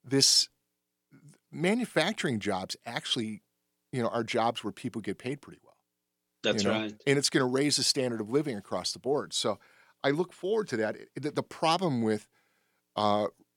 this – manufacturing jobs actually you know, are jobs where people get paid pretty well. That's you know? right. And it's going to raise the standard of living across the board. So I look forward to that. The problem with uh,